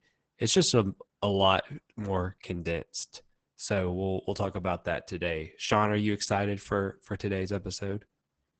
it's just a, a lot more condensed. So we'll, we'll talk about that today. Sean, are you excited for, for today's episode?